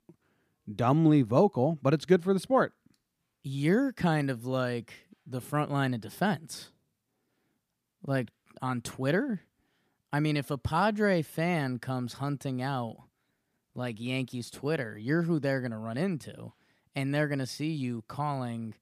dumbly vocal, but it's good for the sport. You're kind of like the front line of defense. Like on Twitter? I mean, if a Padre fan comes hunting out like Yankees Twitter, you are who they're gonna run into, and they're gonna see you calling.